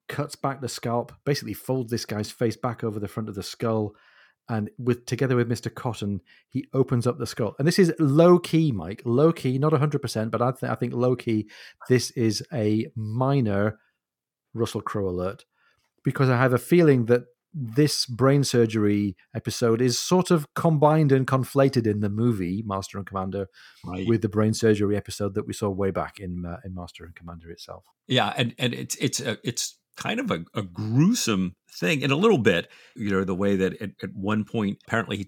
cuts back the scalp, basically folds this guy's face back over the front of the skull. And with together with Mr. Cotton, he opens up the skull, and this is low key, Mike. Low key, not hundred percent, but I, th- I think low key. This is a minor Russell Crowe alert, because I have a feeling that this brain surgery episode is sort of combined and conflated in the movie Master and Commander right. with the brain surgery episode that we saw way back in uh, in Master and Commander itself. Yeah, and and it's it's uh, it's. Kind of a, a gruesome thing, in a little bit, you know the way that at, at one point apparently he